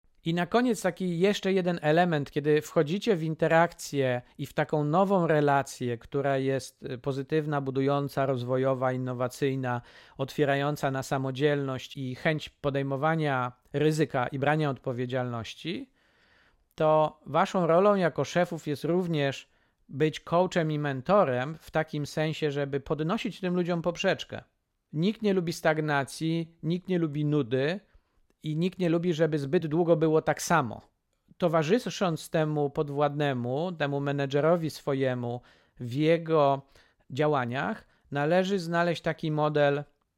I na koniec taki jeszcze jeden element, kiedy wchodzicie w interakcję i w taką nową relację, która jest pozytywna, budująca, rozwojowa, innowacyjna, otwierająca na samodzielność i chęć podejmowania ryzyka i brania odpowiedzialności, to waszą rolą jako szefów jest również. Być coachem i mentorem w takim sensie, żeby podnosić tym ludziom poprzeczkę. Nikt nie lubi stagnacji, nikt nie lubi nudy i nikt nie lubi, żeby zbyt długo było tak samo. Towarzysząc temu podwładnemu, temu menedżerowi swojemu w jego działaniach, należy znaleźć taki model